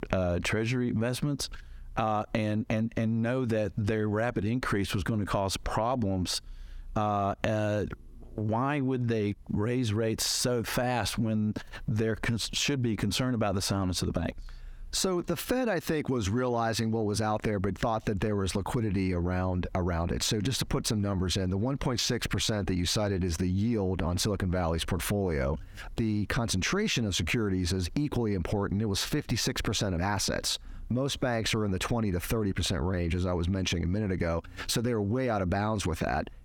treasury investments. Uh, and, and and know that their rapid increase was going to cause problems. Uh, uh, why would they raise rates so fast when there con- should be concern about the soundness of the bank? So the Fed, I think, was realizing what was out there, but thought that there was liquidity around around it. So just to put some numbers in, the 1.6 percent that you cited is the yield on Silicon Valley's portfolio. The concentration of securities is equally important. It was 56 percent of assets most banks are in the 20 to 30 percent range as i was mentioning a minute ago so they're way out of bounds with that